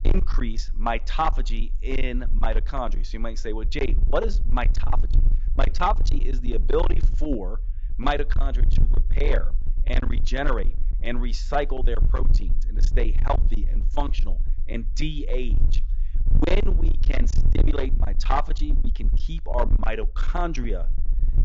increase mitophagy in mitochondria. So you might say, "Well, Jade, what is mitophagy?" Mitophagy is the ability for Mitochondria to repair and regenerate and recycle their proteins and to stay healthy and functional and de age. When we can stimulate mitophagy, we can keep our mitochondria